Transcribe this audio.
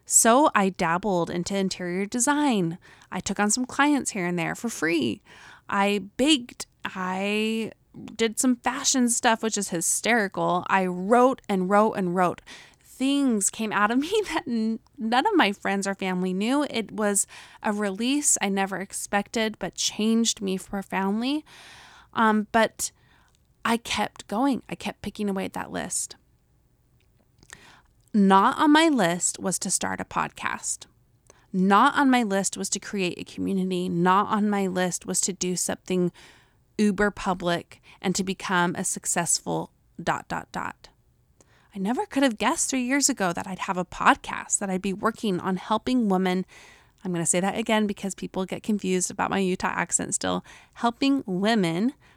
So I dabbled into interior design. I took on some clients here and there for free. I baked. I did some fashion stuff, which is hysterical. I wrote and wrote and wrote. Things came out of me that n- none of my friends or family knew. It was a release I never expected, but changed me profoundly. Um, but I kept going. I kept picking away at that list. Not on my list was to start a podcast. Not on my list was to create a community. Not on my list was to do something. Uber public and to become a successful dot dot dot. I never could have guessed three years ago that I'd have a podcast that I'd be working on helping women. I'm going to say that again because people get confused about my Utah accent still helping women